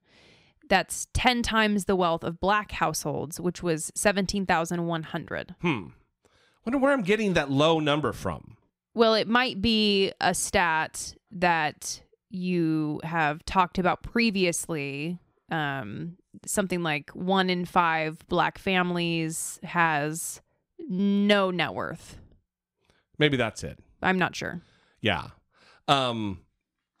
That's 10 times the wealth of black households, which was 17,100. Hmm. I wonder where I'm getting that low number from. Well, it might be a stat that you have talked about previously. Um, something like one in five black families has no net worth. Maybe that's it. I'm not sure. Yeah. Um,